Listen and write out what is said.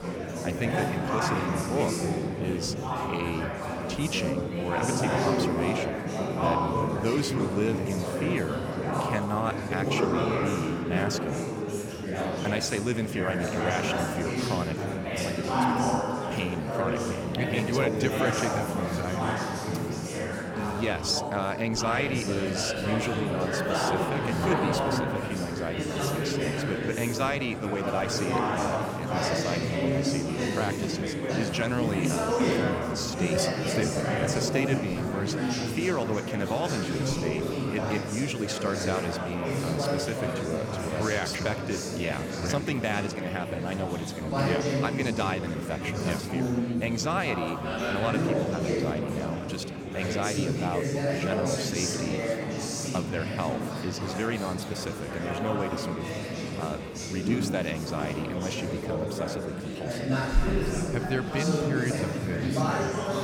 I think that implicit in the book is a teaching or I would say an observation that those who live in fear cannot actually be masculine and i say live in fear i mean irrational fear chronically it's like the difference between pain and chronic pain, pain and you is want to differentiate bit. that from anxiety Yes, uh, anxiety is usually non-specific. It could be specific, you know, anxiety around seeing snakes. But but anxiety, the way that I see it uh, in society, and the way I see it in my practice, is is generally um, a kind of a state, a, a state of being. yeah. It's a state of being. Whereas fear, although it can evolve into a state, it, it usually starts out as being uh, specific to a to a, a expected. Yeah, a something bad is going to happen, and I know what it's going to be. Yeah. I'm going to die of an infection. That's yeah. fear. Anxiety, and a lot of people have anxiety now. Just anxiety about general safety of their health is is very nonspecific and there's no way to sort of uh, reduce that anxiety unless you become obsessively compulsive about things have there been periods of yeah this is i'm i